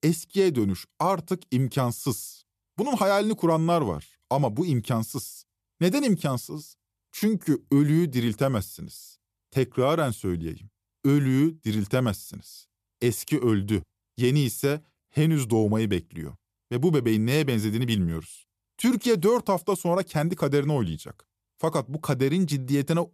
eskiye dönüş artık imkansız. Bunun hayalini kuranlar var ama bu imkansız. Neden imkansız? Çünkü ölüyü diriltemezsiniz. Tekraren söyleyeyim. Ölüyü diriltemezsiniz. Eski öldü. Yeni ise henüz doğmayı bekliyor. Ve bu bebeğin neye benzediğini bilmiyoruz. Türkiye 4 hafta sonra kendi kaderini oynayacak. Fakat bu kaderin ciddiyetine